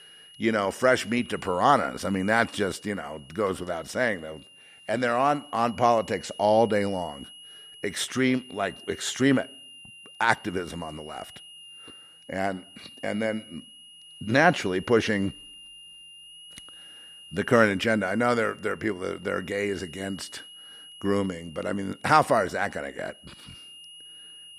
you know, fresh meat to piranhas. I mean, that just, you know, goes without saying though. And they're on, on politics all day long. Extreme like extreme activism on the left. And and then naturally pushing the current agenda. I know there there are people that, that are gays against grooming, but I mean, how far is that going to get?